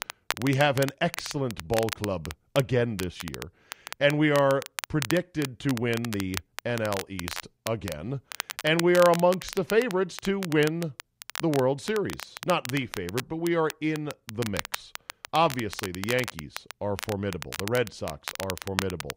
we have an excellent ball club again this year, and we are predicted to win the NL East again, and we are amongst the favorites to win the World Series. Not the favorite, but we are in the mix. Obviously, the Yankees are formidable. The Red Sox are formidable.